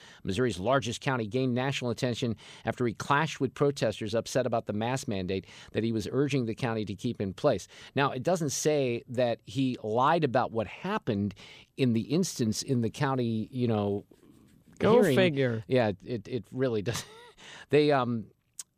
Missouri's largest county, gained national attention after he clashed with protesters upset about the mask mandate that he was urging the county to keep in place. Now, it doesn't say that he lied about what happened in the instance in the county, you know. Go hearing, figure! Yeah, it it really does. they um